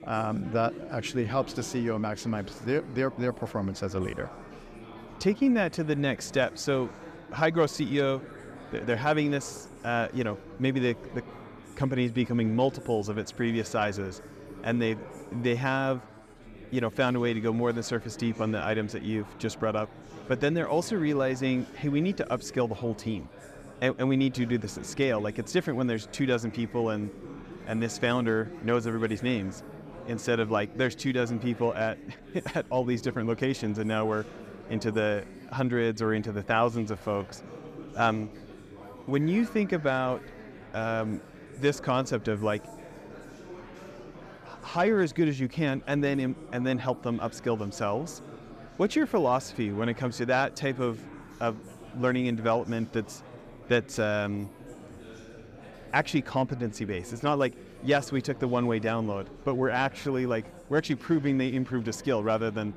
um, that actually helps the ceo maximize their, their, their performance as a leader taking that to the next step so high growth ceo they're, they're having this uh, you know maybe the, the company is becoming multiples of its previous sizes and they've they have you know found a way to go more than surface deep on the items that you've just brought up but then they're also realizing hey we need to upskill the whole team and, and we need to do this at scale like it's different when there's two dozen people and, and this founder knows everybody's names instead of like there's two dozen people at, at all these different locations and now we're into the hundreds or into the thousands of folks um, when you think about um, this concept of like hire as good as you can and then in, and then help them upskill themselves What's your philosophy when it comes to that type of, of learning and development that's, that's um, actually competency-based? It's not like, yes, we took the one-way download, but we're actually like, we're actually proving they improved a skill rather than